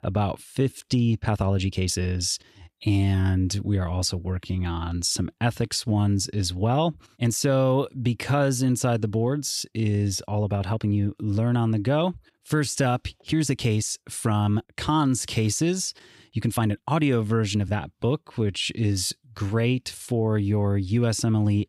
about 50 pathology cases, and we are also working on some ethics ones as well. And so, because Inside the Boards is all about helping you learn on the go. First up, here's a case from Kahn's Cases. You can find an audio version of that book, which is great for your USMLE